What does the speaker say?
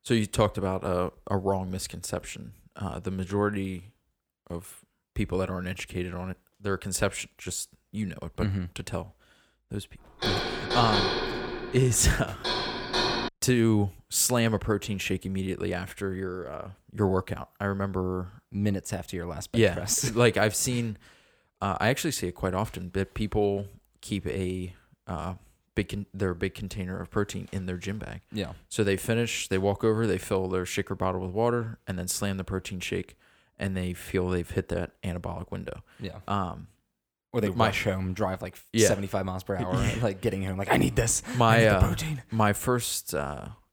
So you talked about a, a wrong misconception. Uh, the majority of people that aren't educated on it, their conception, just you know it, but mm-hmm. to tell those people. Yeah. Um, is. Uh, to slam a protein shake immediately after your uh, your workout, I remember minutes after your last bed yeah, press. Yes, like I've seen, uh, I actually see it quite often. But people keep a uh, big con- their big container of protein in their gym bag. Yeah, so they finish, they walk over, they fill their shaker bottle with water, and then slam the protein shake, and they feel they've hit that anabolic window. Yeah. Um, Or they rush home, drive like seventy-five miles per hour, like getting home. Like I need this. My uh, my first